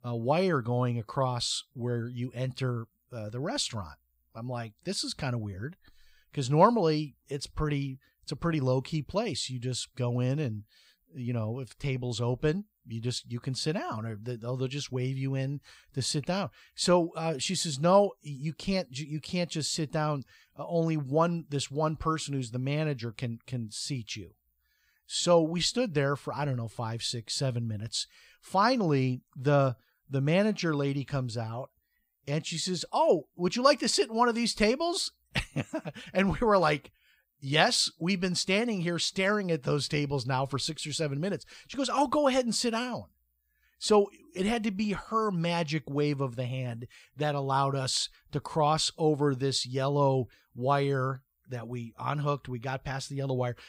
wire going across where you enter uh, the restaurant. I'm like, "This is kind of weird," because normally it's pretty—it's a pretty low-key place. You just go in, and you know, if tables open you just, you can sit down or they'll just wave you in to sit down. So, uh, she says, no, you can't, you can't just sit down only one, this one person who's the manager can, can seat you. So we stood there for, I don't know, five, six, seven minutes. Finally, the, the manager lady comes out and she says, Oh, would you like to sit in one of these tables? and we were like, Yes, we've been standing here staring at those tables now for six or seven minutes. She goes, I'll go ahead and sit down. So it had to be her magic wave of the hand that allowed us to cross over this yellow wire that we unhooked. We got past the yellow wire.